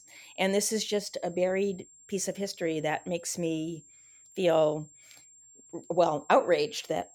And this is just a buried piece of history that makes me feel, well, outraged that